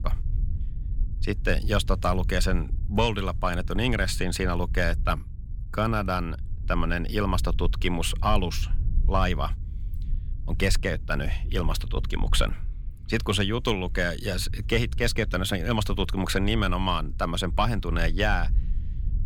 Sitten jos tota lukee sen boldilla painetun ingressin, siinä lukee, että Kanadan tämmöinen laiva on keskeyttänyt ilmastotutkimuksen. Sitten kun se jutun lukee ja keskeyttänyt sen ilmastotutkimuksen nimenomaan tämmöisen pahentuneen jää,